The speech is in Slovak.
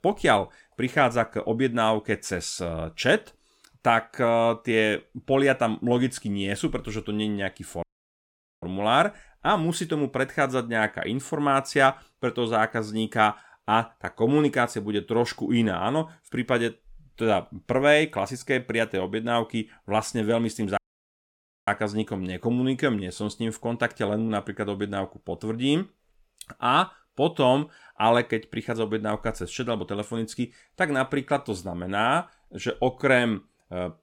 pokiaľ prichádza k objednávke cez chat, tak tie polia tam logicky nie sú, pretože to nie je nejaký formulár a musí tomu predchádzať nejaká informácia pre toho zákazníka a tá komunikácia bude trošku iná. Áno, v prípade teda prvej klasickej prijaté objednávky vlastne veľmi s tým zákazníkom nekomunikujem, nie som s ním v kontakte, len napríklad objednávku potvrdím. A potom, ale keď prichádza objednávka cez chat alebo telefonicky, tak napríklad to znamená, že okrem